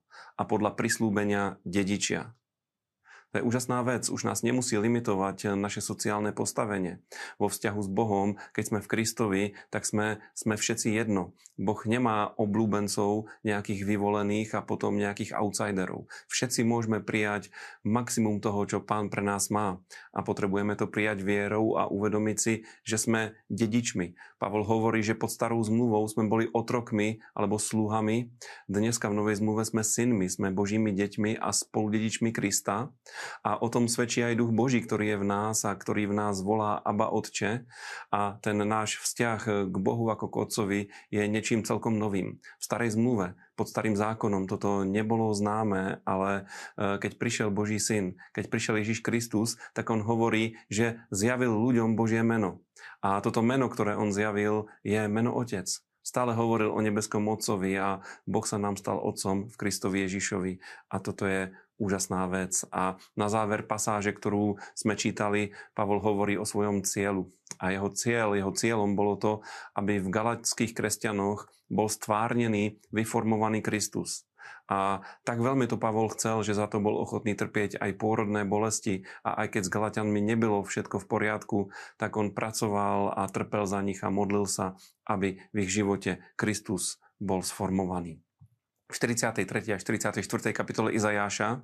a podľa prislúbenia dedičia. To je úžasná vec, už nás nemusí limitovať naše sociálne postavenie. Vo vzťahu s Bohom, keď sme v Kristovi, tak sme, sme všetci jedno. Boh nemá oblúbencov, nejakých vyvolených a potom nejakých outsiderov. Všetci môžeme prijať maximum toho, čo Pán pre nás má. A potrebujeme to prijať vierou a uvedomiť si, že sme dedičmi. Pavel hovorí, že pod starou zmluvou sme boli otrokmi alebo sluhami. Dneska v novej zmluve sme synmi, sme božími deťmi a spoludedičmi Krista. A o tom svedčí aj duch Boží, ktorý je v nás a ktorý v nás volá Aba Otče. A ten náš vzťah k Bohu ako k Otcovi je niečím celkom novým. V starej zmluve, pod starým zákonom, toto nebolo známe, ale keď prišiel Boží syn, keď prišiel Ježiš Kristus, tak on hovorí, že zjavil ľuďom Božie meno. A toto meno, ktoré on zjavil, je meno Otec. Stále hovoril o nebeskom Otcovi a Boh sa nám stal Otcom v Kristovi Ježišovi. A toto je úžasná vec. A na záver pasáže, ktorú sme čítali, Pavol hovorí o svojom cieľu. A jeho cieľ, jeho cieľom bolo to, aby v galatských kresťanoch bol stvárnený, vyformovaný Kristus. A tak veľmi to Pavol chcel, že za to bol ochotný trpieť aj pôrodné bolesti. A aj keď s Galatianmi nebolo všetko v poriadku, tak on pracoval a trpel za nich a modlil sa, aby v ich živote Kristus bol sformovaný. V 43. a 44. kapitole Izajáša